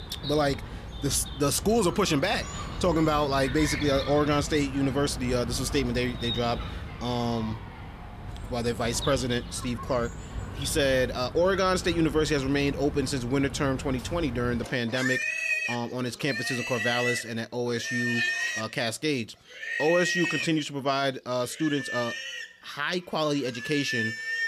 But, like, the the schools are pushing back. Talking about, like, basically, uh, Oregon State University, uh, this is a statement they they dropped. um, by the vice president steve clark he said uh, oregon state university has remained open since winter term 2020 during the pandemic um, on its campuses in corvallis and at osu uh, cascades osu continues to provide uh, students a uh, high quality education